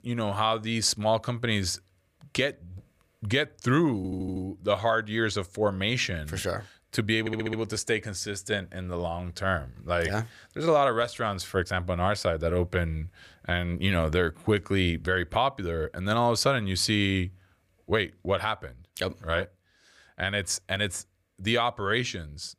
you know, how these small companies get get through the hard years of formation. For sure to be able to stay consistent in the long term. Like yeah. there's a lot of restaurants for example on our side that open and you know they're quickly very popular and then all of a sudden you see wait what happened? Yep. right? And it's and it's the operations